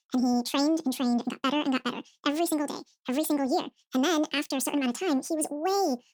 and he trained and trained and got better and got better every single day, every single year and then after a certain amount of time he was way,